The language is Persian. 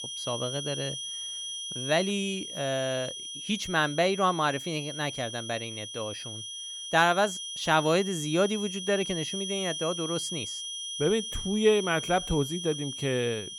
سابقه داره ولی هیچ منبعی رو هم معرفی نکردن برای این ادعاشون در عوض شواهد زیادی وجود داره که نشون میده این ادعا درست نیست ببین توی مطلب توضیح دادیم